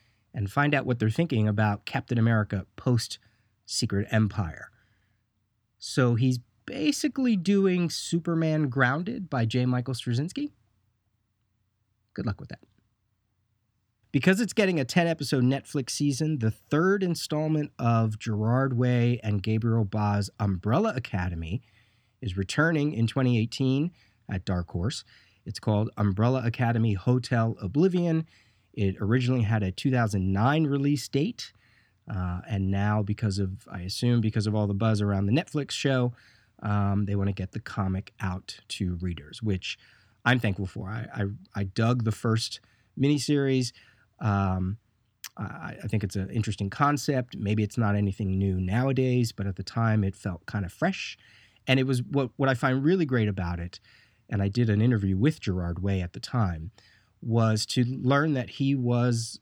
and find out what they're thinking about Captain America post Secret Empire. So he's basically doing Superman Grounded by J. Michael Straczynski. Good luck with that. Because it's getting a ten-episode Netflix season, the third installment of Gerard Way and Gabriel Ba's Umbrella Academy is returning in 2018 at Dark Horse. It's called Umbrella Academy: Hotel Oblivion. It originally had a 2009 release date, uh, and now, because of I assume because of all the buzz around the Netflix show, um, they want to get the comic out to readers, which. I'm thankful for. I, I I dug the first miniseries. Um, I, I think it's an interesting concept. Maybe it's not anything new nowadays, but at the time it felt kind of fresh. And it was what what I find really great about it. And I did an interview with Gerard Way at the time, was to learn that he was, uh,